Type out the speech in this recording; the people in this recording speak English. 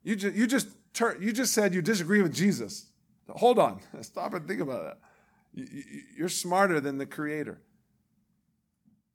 you just you just tur- you just said you disagree with jesus hold on stop and think about that you're smarter than the creator